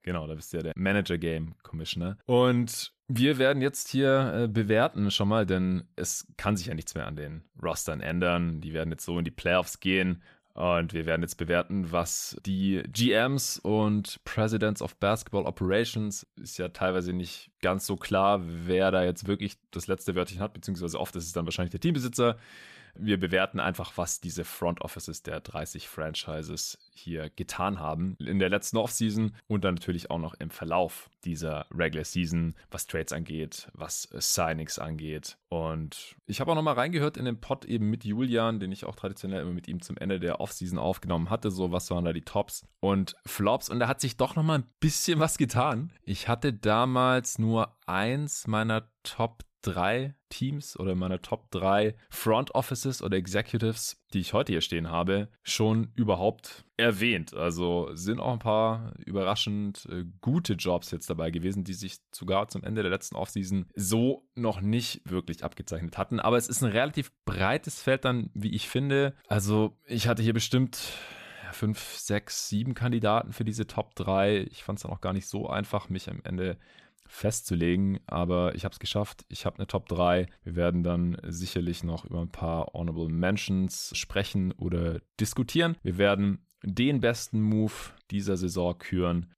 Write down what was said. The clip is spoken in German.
Genau, da bist du ja der Manager Game Commissioner. Und wir werden jetzt hier bewerten schon mal, denn es kann sich ja nichts mehr an den Rostern ändern. Die werden jetzt so in die Playoffs gehen und wir werden jetzt bewerten, was die GMs und Presidents of Basketball Operations. Ist ja teilweise nicht ganz so klar, wer da jetzt wirklich das letzte Wörtchen hat, beziehungsweise oft ist es dann wahrscheinlich der Teambesitzer. Wir bewerten einfach, was diese Front Offices der 30 Franchises hier getan haben in der letzten Off-Season und dann natürlich auch noch im Verlauf dieser Regular Season, was Trades angeht, was Signings angeht. Und ich habe auch noch mal reingehört in den Pod eben mit Julian, den ich auch traditionell immer mit ihm zum Ende der Off-Season aufgenommen hatte. So, was waren da die Tops und Flops? Und da hat sich doch noch mal ein bisschen was getan. Ich hatte damals nur eins meiner Top drei Teams oder meine top drei Front Offices oder Executives, die ich heute hier stehen habe, schon überhaupt erwähnt. Also sind auch ein paar überraschend gute Jobs jetzt dabei gewesen, die sich sogar zum Ende der letzten Offseason so noch nicht wirklich abgezeichnet hatten. Aber es ist ein relativ breites Feld dann, wie ich finde. Also ich hatte hier bestimmt fünf, sechs, sieben Kandidaten für diese Top-3. Ich fand es dann auch gar nicht so einfach, mich am Ende festzulegen, aber ich habe es geschafft, ich habe eine Top 3. Wir werden dann sicherlich noch über ein paar honorable mentions sprechen oder diskutieren. Wir werden den besten Move dieser Saison küren